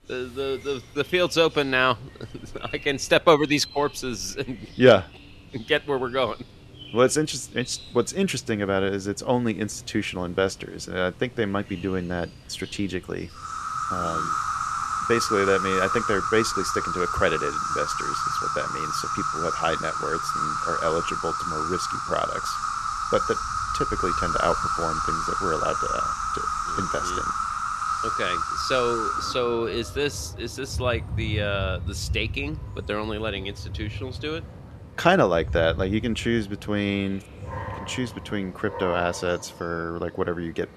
the the the field's open now. I can step over these corpses and yeah, get where we're going. What's interesting? What's interesting about it is it's only institutional investors, and I think they might be doing that strategically. Um, mm. Basically, that mean I think they're basically sticking to accredited investors is what that means. So people who have high net worths and are eligible to more risky products, but that typically tend to outperform things that we're allowed to uh, to mm-hmm. invest in. Okay, so so is this is this like the uh, the staking, but they're only letting institutional's do it? Kind of like that. Like you can choose between you can choose between crypto assets for like whatever you get